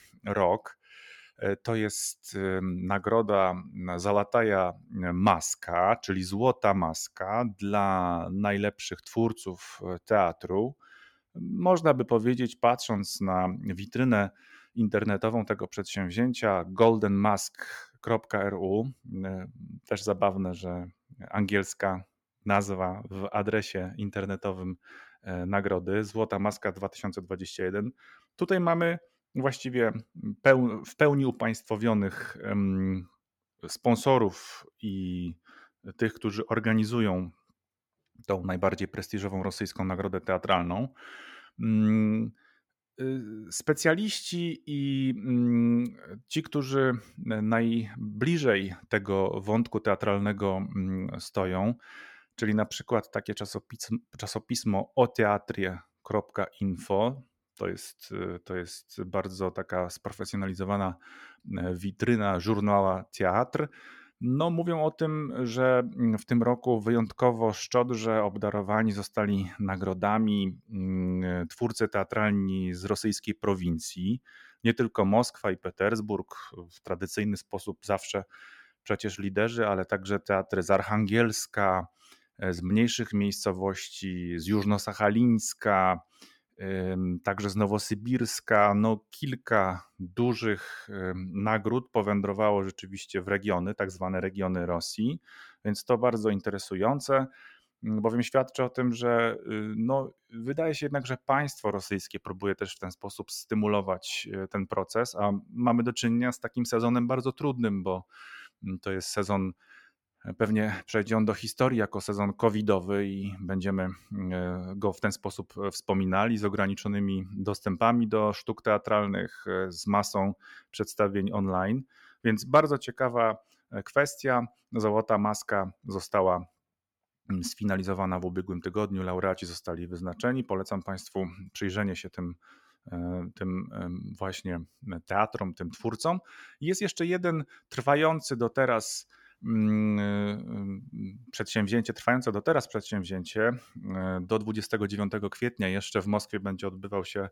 rok. To jest nagroda Zalataja Maska, czyli Złota Maska dla najlepszych twórców teatru. Można by powiedzieć, patrząc na witrynę internetową tego przedsięwzięcia, goldenmask.ru, też zabawne, że angielska nazwa w adresie internetowym nagrody, Złota Maska 2021. Tutaj mamy. Właściwie peł- w pełni upaństwowionych sponsorów i tych, którzy organizują tą najbardziej prestiżową rosyjską nagrodę teatralną. Specjaliści i ci, którzy najbliżej tego wątku teatralnego stoją, czyli na przykład takie czasopis- czasopismo o teatrie.info. To jest, to jest bardzo taka sprofesjonalizowana witryna Żurnoła Teatr. No, mówią o tym, że w tym roku wyjątkowo szczodrze obdarowani zostali nagrodami twórcy teatralni z rosyjskiej prowincji. Nie tylko Moskwa i Petersburg, w tradycyjny sposób zawsze przecież liderzy, ale także teatry z Archangielska, z mniejszych miejscowości, z Jóżno-Sachalińska, Także z Nowosybirska, no kilka dużych nagród powędrowało rzeczywiście w regiony, tak zwane regiony Rosji. Więc to bardzo interesujące, bowiem świadczy o tym, że no wydaje się jednak, że państwo rosyjskie próbuje też w ten sposób stymulować ten proces. A mamy do czynienia z takim sezonem bardzo trudnym, bo to jest sezon. Pewnie przejdzie on do historii jako sezon covidowy i będziemy go w ten sposób wspominali z ograniczonymi dostępami do sztuk teatralnych, z masą przedstawień online. Więc bardzo ciekawa kwestia. Złota maska została sfinalizowana w ubiegłym tygodniu. Laureaci zostali wyznaczeni. Polecam Państwu przyjrzenie się tym, tym właśnie teatrom, tym twórcom. Jest jeszcze jeden trwający do teraz przedsięwzięcie trwające do teraz przedsięwzięcie do 29 kwietnia jeszcze w Moskwie będzie odbywał się